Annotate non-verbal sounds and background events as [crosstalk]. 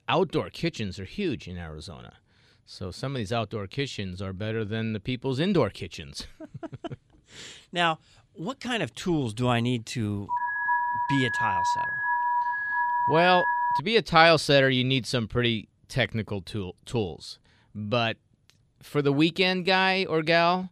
outdoor kitchens are huge in Arizona. So some of these outdoor kitchens are better than the people's indoor kitchens. [laughs] [laughs] now, what kind of tools do i need to be a tile setter well to be a tile setter you need some pretty technical tool- tools but for the weekend guy or gal